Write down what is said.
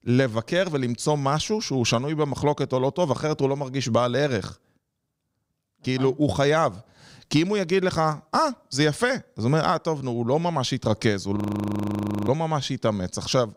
לבקר ולמצוא משהו שהוא שנוי במחלוקת או לא טוב, אחרת הוא לא מרגיש בעל ערך. כאילו, הוא חייב. כי אם הוא יגיד לך, אה, ah, זה יפה, אז הוא אומר, אה, ah, טוב, נו, הוא לא ממש יתרכז, הוא לא ממש יתאמץ, עכשיו,